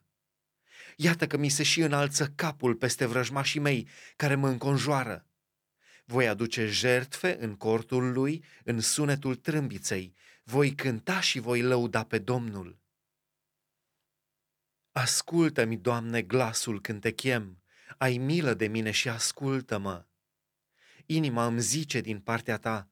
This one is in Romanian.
Iată că mi se și înalță capul peste vrăjmașii mei care mă înconjoară. Voi aduce jertfe în cortul lui, în sunetul trâmbiței, voi cânta și voi lăuda pe Domnul. Ascultă-mi, Doamne, glasul când te chem, ai milă de mine și ascultă-mă. Inima îmi zice din partea ta,